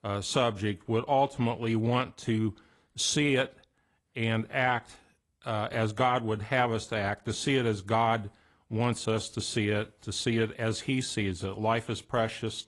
subject, would ultimately want to see it and act uh, as God would have us to act, to see it as God wants us to see it, to see it as He sees it. Life is precious